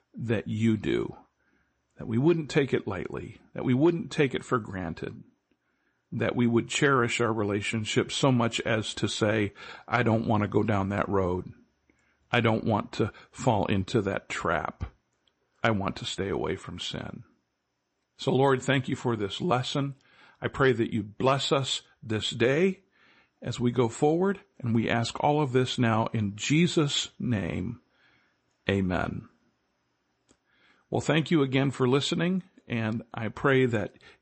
that you do, that we wouldn't take it lightly, that we wouldn't take it for granted. That we would cherish our relationship so much as to say, I don't want to go down that road. I don't want to fall into that trap. I want to stay away from sin. So, Lord, thank you for this lesson. I pray that you bless us this day as we go forward. And we ask all of this now in Jesus' name. Amen. Well, thank you again for listening. And I pray that